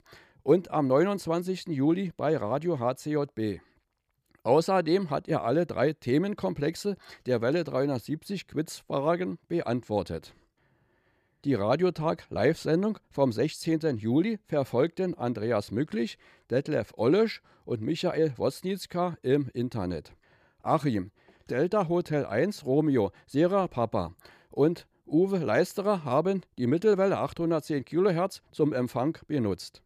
und am 29. Juli bei Radio HCJB. Außerdem hat er alle drei Themenkomplexe der Welle 370 Quizfragen beantwortet. Die Radiotag-Live-Sendung vom 16. Juli verfolgten Andreas Mücklich, Detlef Ollesch und Michael Wosnitzka im Internet. Achim, Delta Hotel 1 Romeo, Sarah Papa und Uwe Leisterer haben die Mittelwelle 810 kHz zum Empfang benutzt.